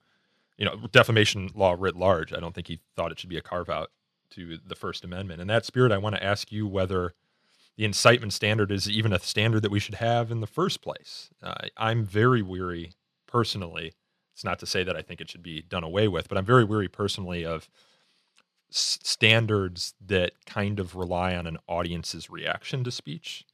you know defamation law writ large i don't think he thought it should be a carve-out to the first amendment in that spirit i want to ask you whether the incitement standard is even a standard that we should have in the first place uh, i'm very weary personally it's not to say that i think it should be done away with but i'm very weary personally of s- standards that kind of rely on an audience's reaction to speech